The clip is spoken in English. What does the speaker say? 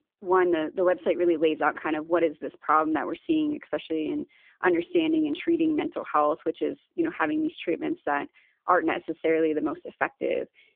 one the the website really lays out kind of what is this problem that we're seeing, especially in understanding and treating mental health, which is you know having these treatments that aren't necessarily the most effective